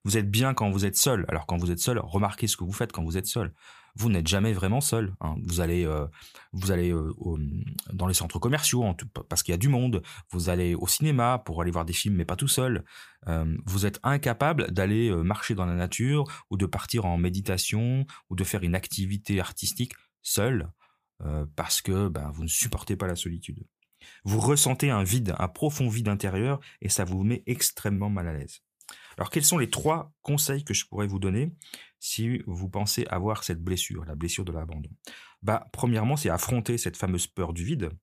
vous êtes bien quand vous êtes seul. Alors quand vous êtes seul, remarquez ce que vous faites quand vous êtes seul. Vous n'êtes jamais vraiment seul. Hein. Vous allez, euh, vous allez euh, euh, dans les centres commerciaux tout, parce qu'il y a du monde, vous allez au cinéma pour aller voir des films, mais pas tout seul. Euh, vous êtes incapable d'aller euh, marcher dans la nature ou de partir en méditation ou de faire une activité artistique seul euh, parce que ben, vous ne supportez pas la solitude vous ressentez un vide un profond vide intérieur et ça vous met extrêmement mal à l'aise alors quels sont les trois conseils que je pourrais vous donner si vous pensez avoir cette blessure la blessure de l'abandon bah ben, premièrement c'est affronter cette fameuse peur du vide